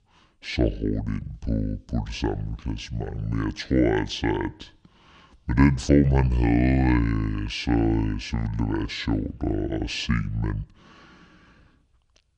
så hårdt ind på på det samme klassement. Men jeg tror altså, at med den form han havde, øh, så, så ville det være sjovt at, at se, men